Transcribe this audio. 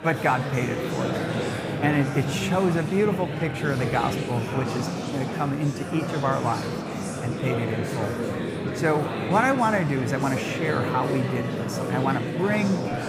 but God paid it for them. And it, it shows a beautiful picture of the gospel, of which has you know, come into each of our lives and paid it in full. So, what I wanna do is, I wanna share how we did this. And I wanna bring